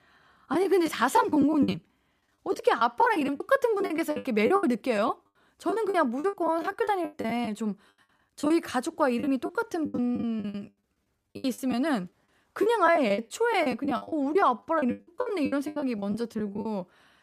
아니 근데 4300님 어떻게 아빠랑 이름 똑같은 분에게서 이렇게 매력을 느껴요? 저는 그냥 무조건 학교 다닐 때좀 저희 가족과 이름이 똑같은 분이 있으면은 그냥 아예 애초에 그냥 어 우리 아빠랑 이름 똑같네 이런 생각이 먼저 들고